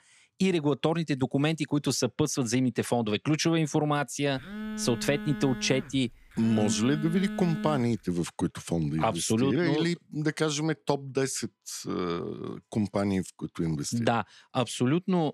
и регулаторните документи, които съпътстват за фондове. Ключова информация, съответните отчети, може ли да види компаниите, в които фонда инвестира абсолютно, или да кажем топ 10 е, компании, в които инвестира? Да, абсолютно.